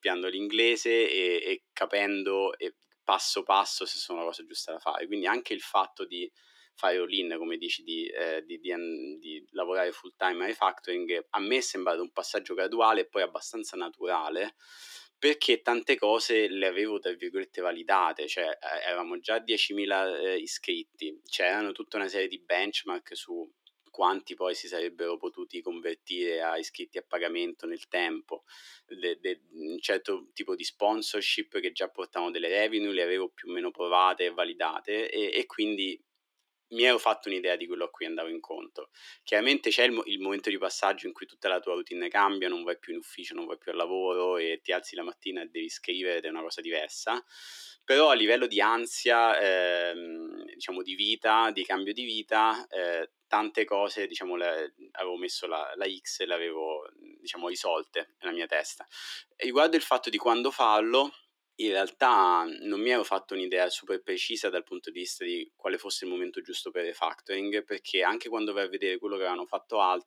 l'inglese e, e capendo e passo passo se sono la cosa giusta da fare, quindi anche il fatto di fare allin, come dici di, eh, di, di, di lavorare full time refactoring a me è sembrato un passaggio graduale e poi abbastanza naturale perché tante cose le avevo tra virgolette validate cioè eravamo già 10.000 eh, iscritti c'erano tutta una serie di benchmark su quanti poi si sarebbero potuti convertire a iscritti a pagamento nel tempo de, de, un certo tipo di sponsorship che già portavano delle revenue le avevo più o meno provate e validate e, e quindi mi ero fatto un'idea di quello a cui andavo incontro. Chiaramente c'è il, il momento di passaggio in cui tutta la tua routine cambia, non vai più in ufficio, non vai più al lavoro, e ti alzi la mattina e devi scrivere ed è una cosa diversa, però a livello di ansia, ehm, diciamo di vita, di cambio di vita, eh, tante cose, diciamo, le avevo messo la, la X e le avevo diciamo, risolte nella mia testa. E riguardo il fatto di quando farlo, in realtà non mi ero fatto un'idea super precisa dal punto di vista di quale fosse il momento giusto per refactoring perché anche quando vai a vedere quello che avevano fatto